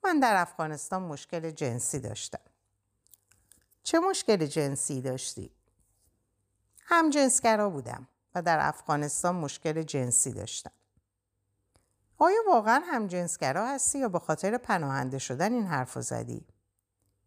من در افغانستان مشکل جنسی داشتم چه مشکل جنسی داشتی؟ هم جنسگرا بودم و در افغانستان مشکل جنسی داشتن. آیا واقعا هم هستی یا به خاطر پناهنده شدن این حرف زدی؟